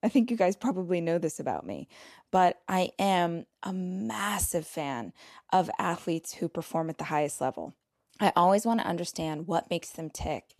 I think you guys probably know this about me, but I am a massive fan of athletes who perform at the highest level. I always want to understand what makes them tick